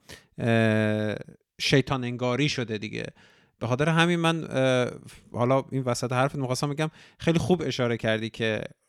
شیطان انگاری شده دیگه به خاطر همین من حالا این وسط حرف مقاسم بگم خیلی خوب اشاره کردی